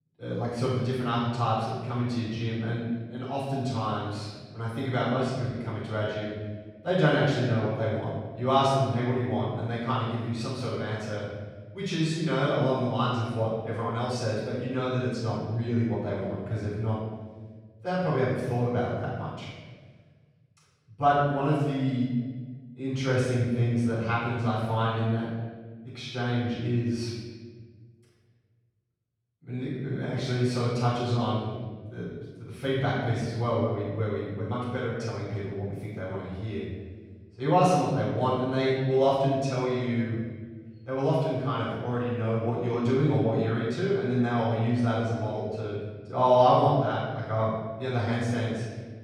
uh, like sort of the different archetypes that would come into your gym and and oftentimes when i think about most of the people that come into our gym they don't actually know what they want you ask them hey what do you want and they kind of give you some sort of answer which is you know along the lines of what everyone else says but you know that it's not really what they want because they've not they probably haven't thought about it that much but one of the Interesting things that happens I find in that exchange is actually sort of touches on the to the feedback piece as well, where we where we we're much better at telling people what we think they want to hear. So you ask them what they want, and they will often tell you. They will often kind of already know what you're doing or what you're into, and then they will use that as a model to, oh, I want that, like oh, yeah, the handstands,